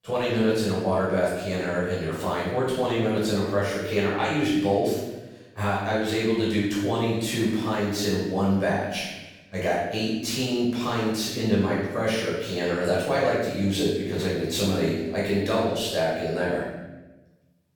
20 minutes in a water bath canner, and you're fine. Or 20 minutes in a pressure canner. I used both. Uh, I was able to do 22 pints in one batch. I got 18 pints into my pressure canner. That's why I like to use it because I can get so many, I can double stack in there.